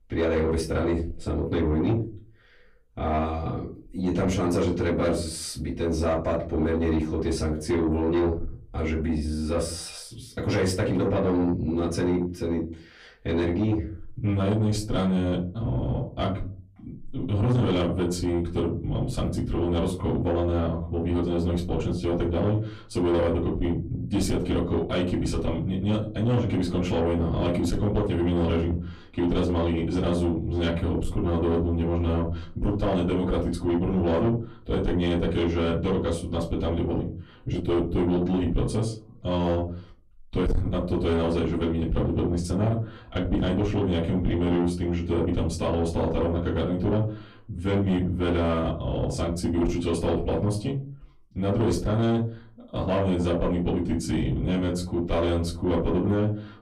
prijali aj obe strany samotnej vojny. A je tam šanca, že treba by ten západ pomerne rýchlo tie sankcie uvoľnil a že by zase, akože aj s takým dopadom na ceny, ceny energii? Na jednej strane, ak hrozne veľa vecí, ktoré mám sankcií, ktoré boli nerozko uvalené a bol vyhodené z mnohých spoločenstiev a tak ďalej, sa bude dávať dokopy desiatky rokov, aj keby sa tam, ne, aj nielenže keby skončila vojna, ale aj keby sa kompletne vymenil režim, keby teraz mali zrazu z nejakého obskurného dôvodu nemožného brutálne demokratickú výbornú vládu, to aj tak nie je také, že do roka sú naspäť tam, kde boli. Že to, to je bol dlhý proces. A to je, toto je naozaj že veľmi nepravdepodobný scenár, ak by aj došlo k nejakému prímeriu s tým, že teda by tam stále ostala tá rovnaká garnitúra, veľmi veľa sankcií by určite ostalo v platnosti, na druhej strane, hlavne západní politici v Nemecku, Taliansku a podobne,